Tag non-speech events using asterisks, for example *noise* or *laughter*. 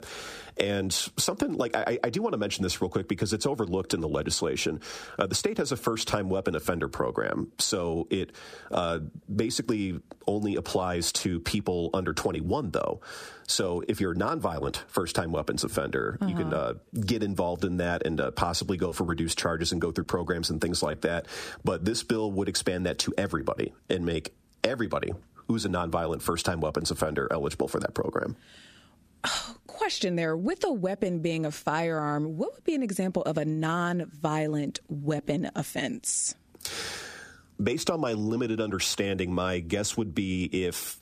And something, like, I, I do want to mention this real quick because it's overlooked in the legislation. Uh, the state has a first-time weapon offender program. So it uh, basically only applies to people under 21, though. So if you're a nonviolent first-time weapons offender, mm-hmm. you can uh, get involved in that and uh, possibly go for reduced charges and go through programs and things like that. But this bill would expand that to everybody and make everybody who's a nonviolent first-time weapons offender eligible for that program. *sighs* Question there. With a weapon being a firearm, what would be an example of a nonviolent weapon offense? Based on my limited understanding, my guess would be if